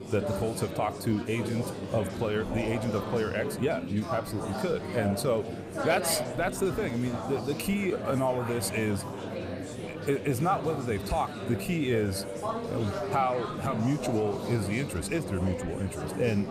that the Colts have talked to agent of player, the agent of player X. Yeah, you absolutely could, and so that's that's the thing. I mean, the the key in all of this is it is not whether they've talked. The key is you know, how how mutual is the interest. Is there mutual interest, and